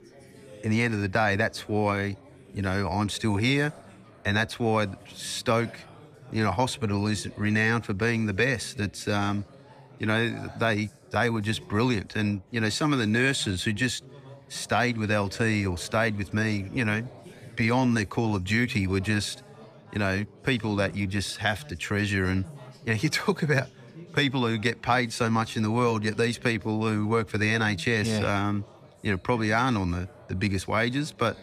in the end of the day, that's why you know I'm still here, and that's why Stoke you know hospital is renowned for being the best. It's um, you know they. They were just brilliant. And, you know, some of the nurses who just stayed with LT or stayed with me, you know, beyond their call of duty were just, you know, people that you just have to treasure. And, you know, you talk about people who get paid so much in the world, yet these people who work for the NHS, yeah. um, you know, probably aren't on the, the biggest wages, but,